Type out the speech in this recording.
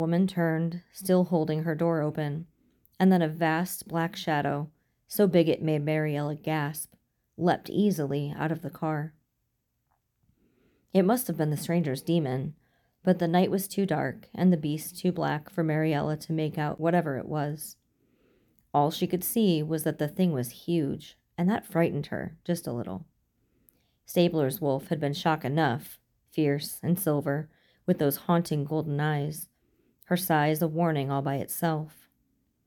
woman turned, still holding her door open. And then a vast black shadow, so big it made Mariella gasp, leapt easily out of the car. It must have been the stranger's demon, but the night was too dark and the beast too black for Mariella to make out whatever it was. All she could see was that the thing was huge, and that frightened her just a little. Stabler's wolf had been shock enough, fierce and silver, with those haunting golden eyes, her size a warning all by itself.